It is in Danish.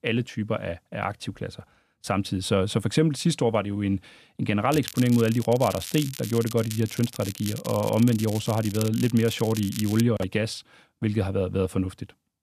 alle typer af, af aktivklasser samtidig. Så, så for eksempel sidste år var det jo en, en generel eksponering mod alle de råvarer, der steg, der gjorde det godt i de her trendstrategier, og omvendt i år så har de været lidt mere short i, i olie og i gas, hvilket har været, været fornuftigt.